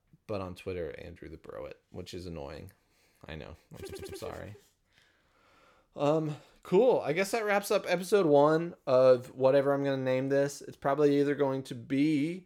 but on twitter andrew the bro it which is annoying i know i'm sorry um cool i guess that wraps up episode one of whatever i'm going to name this it's probably either going to be